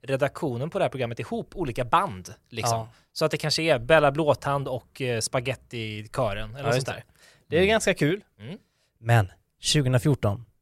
redaktionen på det här programmet ihop olika band. Liksom. Ja. Så att det kanske är Bella Blåthand och eh, Spagetti-kören. Ja, det. det är mm. ganska kul. Mm. Men 2014,